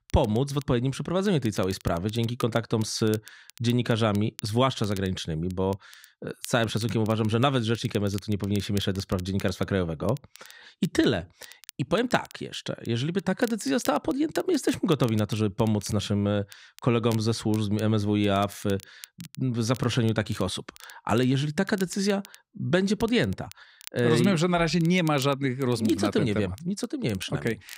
pomóc w odpowiednim przeprowadzeniu tej całej sprawy dzięki kontaktom z dziennikarzami, zwłaszcza zagranicznymi, bo całym szacunkiem uważam, że nawet rzecznik MSZ nie powinien się mieszać do spraw dziennikarstwa krajowego. I tyle. I powiem tak jeszcze, jeżeli by taka decyzja została podjęta, my jesteśmy gotowi na to, żeby pomóc naszym kolegom ze służb MSWiA w, w zaproszeniu takich osób. Ale jeżeli taka decyzja będzie podjęta... Rozumiem, że na razie nie ma żadnych rozmów. Nic o tym, na ten nie, temat. Wiem. Nic o tym nie wiem. przynajmniej. Okay.